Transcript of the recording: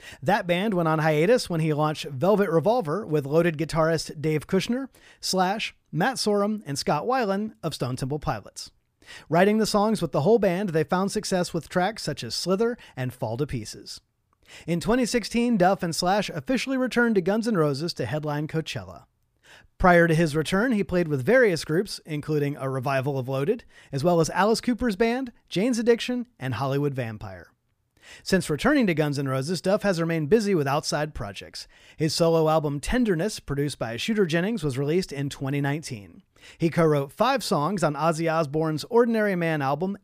That band went on hiatus when he launched Velvet Revolver with Loaded guitarist Dave Kushner, Slash, Matt Sorum, and Scott Weiland of Stone Temple Pilots. Writing the songs with the whole band, they found success with tracks such as "Slither" and "Fall to Pieces." In 2016, Duff and Slash officially returned to Guns N' Roses to headline Coachella. Prior to his return, he played with various groups, including a revival of Loaded, as well as Alice Cooper's Band, Jane's Addiction, and Hollywood Vampire. Since returning to Guns N' Roses, Duff has remained busy with outside projects. His solo album Tenderness, produced by Shooter Jennings, was released in 2019. He co-wrote five songs on Ozzy Osbourne's Ordinary Man album